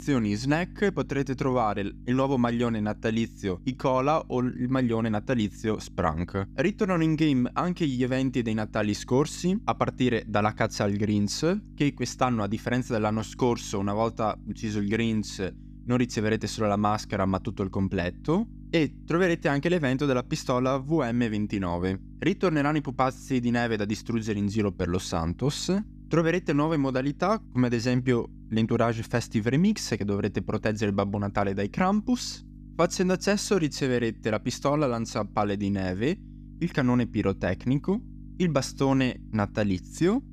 snack e potrete trovare il nuovo maglione natalizio Icola o il maglione natalizio Sprunk. Ritornano in game anche gli eventi dei Natali scorsi, a partire dalla caccia al Greens che quest'anno a differenza dell'anno scorso, una volta ucciso il Greens, non riceverete solo la maschera, ma tutto il completo e troverete anche l'evento della pistola VM29. Ritorneranno i pupazzi di neve da distruggere in giro per lo Santos. Troverete nuove modalità come ad esempio l'entourage festive remix che dovrete proteggere il Babbo Natale dai Krampus. Facendo accesso riceverete la pistola lancia palle di neve, il cannone pirotecnico, il bastone natalizio,